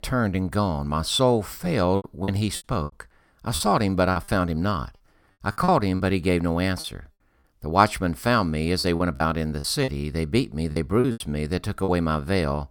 turned and gone. My soul failed when he spoke. I sought him, but I found him not. I called him, but he gave no answer. The watchmen found me as they went about in the city. They beat me, they bruised me, they took away my veil,